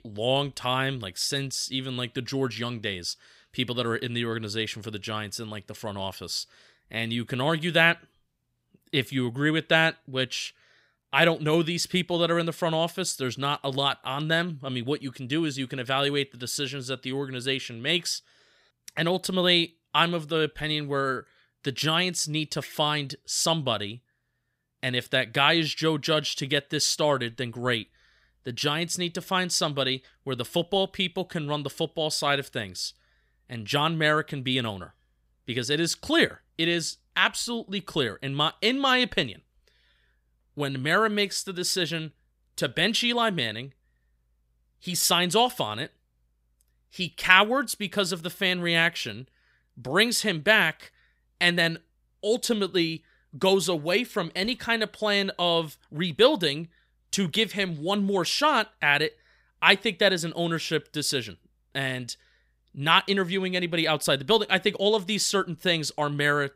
long time, like since even like the George Young days. People that are in the organization for the Giants in like the front office, and you can argue that, if you agree with that, which. I don't know these people that are in the front office. There's not a lot on them. I mean, what you can do is you can evaluate the decisions that the organization makes. And ultimately, I'm of the opinion where the Giants need to find somebody. And if that guy is Joe Judge to get this started, then great. The Giants need to find somebody where the football people can run the football side of things. And John Merrick can be an owner. Because it is clear. It is absolutely clear in my in my opinion. When Mara makes the decision to bench Eli Manning, he signs off on it. He cowards because of the fan reaction, brings him back, and then ultimately goes away from any kind of plan of rebuilding to give him one more shot at it. I think that is an ownership decision. And not interviewing anybody outside the building i think all of these certain things are merit